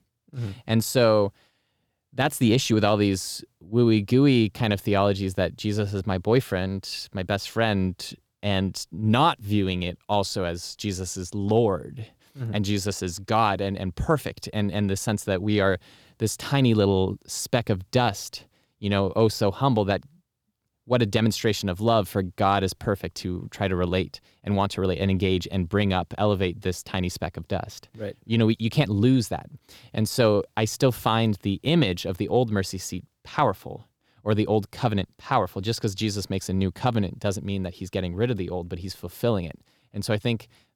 Mm-hmm. And so that's the issue with all these wooey gooey kind of theologies that Jesus is my boyfriend, my best friend, and not viewing it also as Jesus is Lord mm-hmm. and Jesus is God and, and perfect, and, and the sense that we are this tiny little speck of dust, you know, oh, so humble that God. What a demonstration of love for God is perfect to try to relate and want to relate and engage and bring up, elevate this tiny speck of dust. Right? You know, you can't lose that. And so I still find the image of the old mercy seat powerful, or the old covenant powerful. Just because Jesus makes a new covenant doesn't mean that he's getting rid of the old, but he's fulfilling it. And so I think